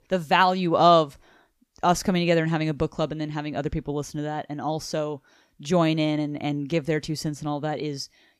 the value of us coming together and having a book club and then having other people listen to that and also join in and, and give their two cents and all that is